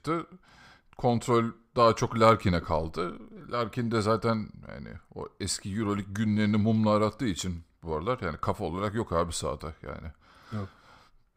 Kontrol daha çok Larkin'e kaldı. Larkin de zaten yani o eski Euroleague günlerini mumla arattığı için bu aralar yani kafa olarak yok abi Sağda yani. Yok